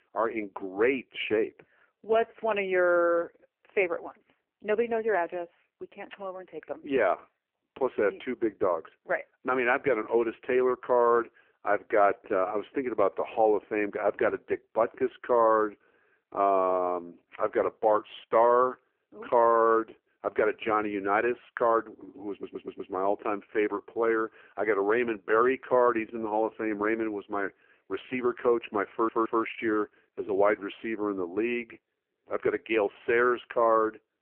are in great shape. What's one of your Favorite ones. Nobody knows your address. We can't come over and take them. Yeah. Plus, I have two big dogs. Right. I mean, I've got an Otis Taylor card. I've got, uh, I was thinking about the Hall of Fame. I've got a Dick Butkus card. Um. I've got a Bart Starr Ooh. card. I've got a Johnny Unitas card, who was my all-time favorite player. I got a Raymond Berry card. He's in the Hall of Fame. Raymond was my receiver coach my first year as a wide receiver in the league. I've got a Gail Sayers card.